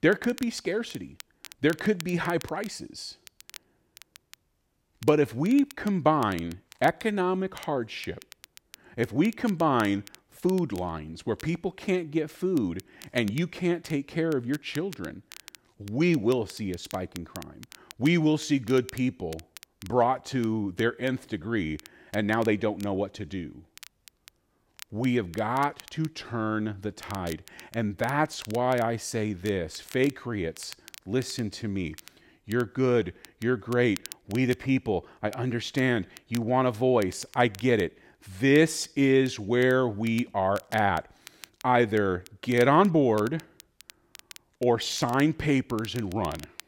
There could be scarcity. There could be high prices. But if we combine economic hardship, if we combine food lines where people can't get food and you can't take care of your children, we will see a spike in crime. We will see good people brought to their nth degree. And now they don't know what to do. We have got to turn the tide. And that's why I say this Facriots, listen to me. You're good. You're great. We the people, I understand. You want a voice. I get it. This is where we are at. Either get on board or sign papers and run.